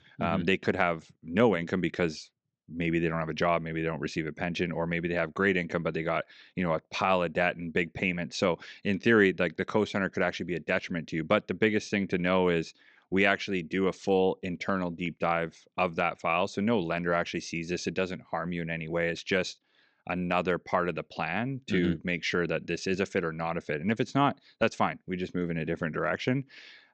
Um, mm-hmm. they could have no income because Maybe they don't have a job. Maybe they don't receive a pension, or maybe they have great income, but they got you know a pile of debt and big payments. So in theory, like the co-signer could actually be a detriment to you. But the biggest thing to know is we actually do a full internal deep dive of that file, so no lender actually sees this. It doesn't harm you in any way. It's just another part of the plan to mm-hmm. make sure that this is a fit or not a fit. And if it's not, that's fine. We just move in a different direction.